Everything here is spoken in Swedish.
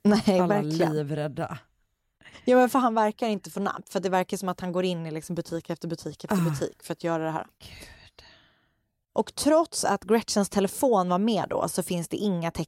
Nej, Alla verkligen. livrädda. Jo ja, men för han verkar inte få napp, för det verkar som att han går in i liksom butik efter butik efter ah. butik för att göra det här. Gud. Och trots att Gretchens telefon var med då så finns det inga